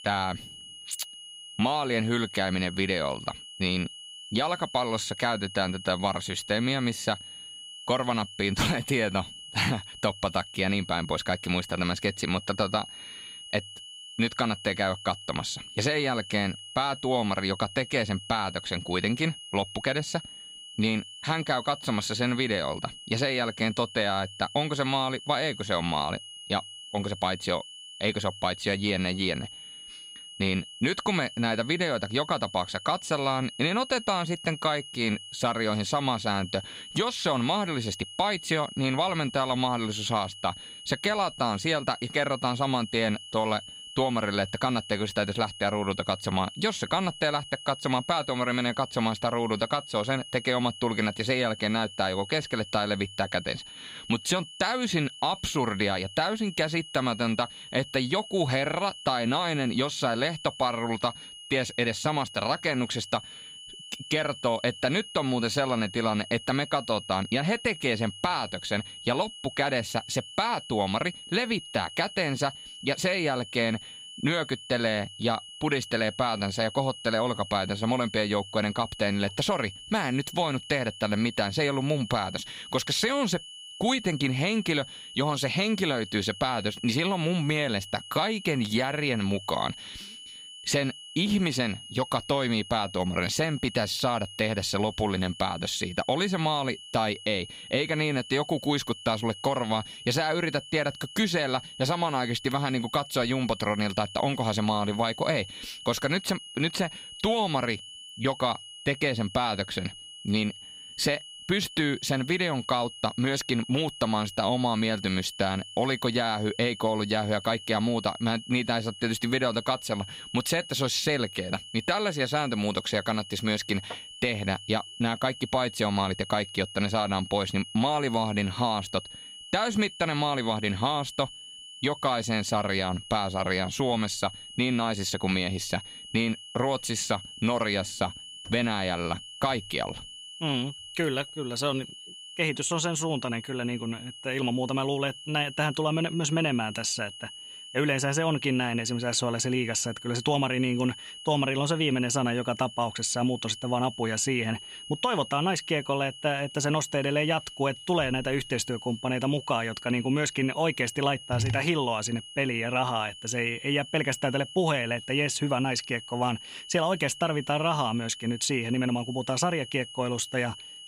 tämä maalien hylkääminen videolta, niin jalkapallossa käytetään tätä varsysteemiä, missä korvanappiin tulee tieto, toppatakki ja niin päin pois, kaikki muistavat tämän sketsin, mutta tota, et nyt kannattaa käydä katsomassa. Ja sen jälkeen päätuomari, joka tekee sen päätöksen kuitenkin loppukädessä, niin hän käy katsomassa sen videolta ja sen jälkeen toteaa, että onko se maali vai eikö se ole maali ja onko se paitsi o, eikö se ole paitsi jo jienne, jienne niin nyt kun me näitä videoita joka tapauksessa katsellaan, niin otetaan sitten kaikkiin sarjoihin sama sääntö. Jos se on mahdollisesti paitsio, niin valmentajalla on mahdollisuus haastaa. Se kelataan sieltä ja kerrotaan saman tien tuolle tuomarille, että kannatteko sitä edes lähteä ruudulta katsomaan. Jos se kannattaa lähteä katsomaan, päätuomari menee katsomaan sitä ruudulta, katsoo sen, tekee omat tulkinnat ja sen jälkeen näyttää joko keskelle tai levittää käteensä. Mutta se on täysin absurdia ja täysin käsittämätöntä, että joku herra tai nainen jossain lehtoparrulta ties edes samasta rakennuksesta kertoo, että nyt on muuten sellainen tilanne, että me katsotaan ja he tekee sen päätöksen ja loppukädessä se päätuomari levittää kätensä ja sen jälkeen nyökyttelee ja pudistelee päätänsä ja kohottelee olkapäätänsä molempien joukkojen kapteenille, että sori, mä en nyt voinut tehdä tälle mitään, se ei ollut mun päätös, koska se on se Kuitenkin henkilö, johon se henkilöityy se päätös, niin silloin mun mielestä kaiken järjen mukaan sen Ihmisen, joka toimii päätuomarina, sen pitäisi saada tehdä se lopullinen päätös siitä, oli se maali tai ei. Eikä niin, että joku kuiskuttaa sulle korvaa ja sä yrität tiedätkö kysellä ja samanaikaisesti vähän niin kuin katsoa jumpotronilta, että onkohan se maali vai ei. Koska nyt se, nyt se tuomari, joka tekee sen päätöksen, niin se pystyy sen videon kautta myöskin muuttamaan sitä omaa mieltymystään. Oliko jäähy, ei ollut jäähy ja kaikkea muuta. Mä niitä ei saa tietysti videolta katsella, mutta se, että se olisi selkeää. Niin tällaisia sääntömuutoksia kannattaisi myöskin tehdä. Ja nämä kaikki paitsi maalit ja kaikki, jotta ne saadaan pois, niin maalivahdin haastot. Täysmittainen maalivahdin haasto jokaiseen sarjaan, pääsarjaan Suomessa, niin naisissa kuin miehissä, niin Ruotsissa, Norjassa, Venäjällä, kaikkialla. Mm. Kyllä, kyllä. Se on, kehitys on sen suuntainen kyllä, niin kun, että ilman muuta mä luulen, että, näin, että tähän tulee myös menemään tässä. Että, ja yleensä se onkin näin esimerkiksi se liigassa, että kyllä se tuomari, niin kun, tuomarilla on se viimeinen sana joka tapauksessa ja muut on sitten vaan apuja siihen. Mutta toivotaan naiskiekolle, että, että, se noste edelleen jatkuu, että tulee näitä yhteistyökumppaneita mukaan, jotka niin kun myöskin oikeasti laittaa sitä hilloa sinne peliin ja rahaa. Että se ei, ei jää pelkästään tälle puheelle, että jes hyvä naiskiekko, vaan siellä oikeasti tarvitaan rahaa myöskin nyt siihen, nimenomaan kun puhutaan sarjakiekkoilusta ja